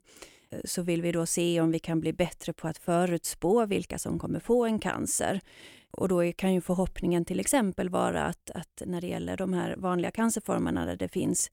så vill vi då se om vi kan bli bättre på att förutspå vilka som kommer få en cancer. Och då kan ju förhoppningen till exempel vara att, att när det gäller de här vanliga cancerformerna, där det finns